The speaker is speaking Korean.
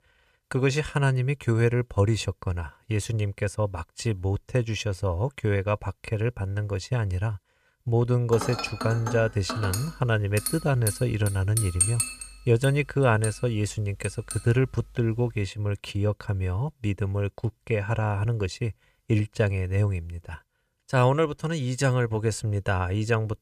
그것이 하나님이 교회를 버리셨거나 예수님께서 막지 못해 주셔서 교회가 박해를 받는 것이 아니라 모든 것의 주관자 되시는 하나님의 뜻 안에서 일어나는 일이며 여전히 그 안에서 예수님께서 그들을 붙들고 계심을 기억하며 믿음을 굳게 하라 하는 것이 일장의 내용입니다. 자, 오늘부터는 2장을 보겠습니다.